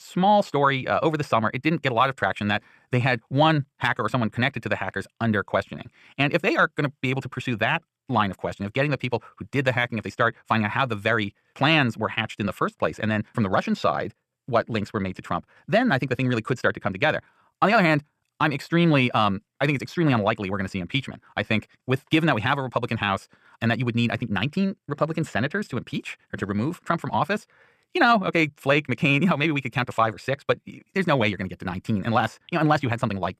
small story uh, over the summer. It didn't get a lot of traction. That they had one hacker or someone connected to the hackers under questioning and if they are going to be able to pursue that line of questioning of getting the people who did the hacking if they start finding out how the very plans were hatched in the first place and then from the russian side what links were made to trump then i think the thing really could start to come together on the other hand i'm extremely um, I think it's extremely unlikely we're going to see impeachment. I think with given that we have a Republican House and that you would need I think 19 Republican senators to impeach or to remove Trump from office, you know, okay, Flake, McCain, you know, maybe we could count to 5 or 6, but there's no way you're going to get to 19 unless, you know, unless you had something like